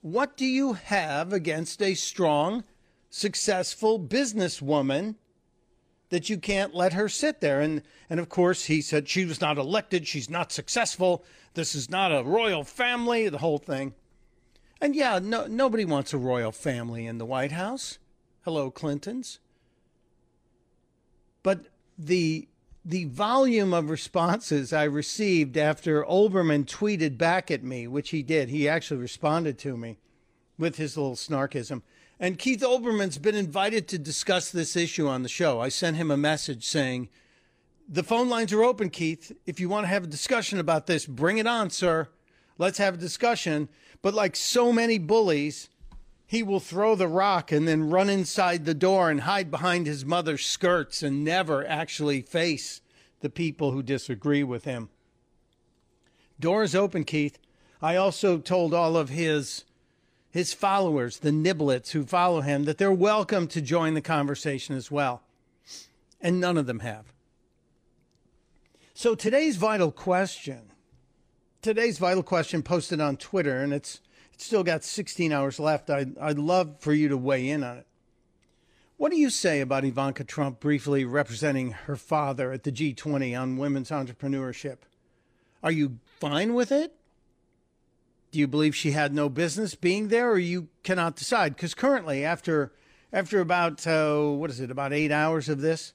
what do you have against a strong, successful businesswoman that you can't let her sit there? And and of course he said she was not elected, she's not successful, this is not a royal family, the whole thing. And yeah, no nobody wants a royal family in the White House. Hello, Clintons. But the the volume of responses I received after Olbermann tweeted back at me, which he did. He actually responded to me with his little snarkism. And Keith Olbermann's been invited to discuss this issue on the show. I sent him a message saying, The phone lines are open, Keith. If you want to have a discussion about this, bring it on, sir. Let's have a discussion. But like so many bullies, he will throw the rock and then run inside the door and hide behind his mother's skirts and never actually face the people who disagree with him. Door's open Keith. I also told all of his his followers, the niblets who follow him that they're welcome to join the conversation as well. And none of them have. So today's vital question, today's vital question posted on Twitter and it's it's still got sixteen hours left. I'd, I'd love for you to weigh in on it. What do you say about Ivanka Trump briefly representing her father at the G20 on women's entrepreneurship? Are you fine with it? Do you believe she had no business being there, or you cannot decide? Because currently, after, after about uh, what is it? About eight hours of this.